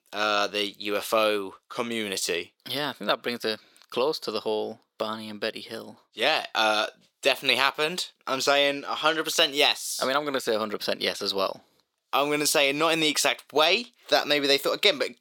uh, the UFO community. Yeah, I think that brings it close to the whole barney and betty hill yeah uh definitely happened i'm saying hundred percent yes i mean i'm gonna say hundred percent yes as well i'm gonna say not in the exact way that maybe they thought again but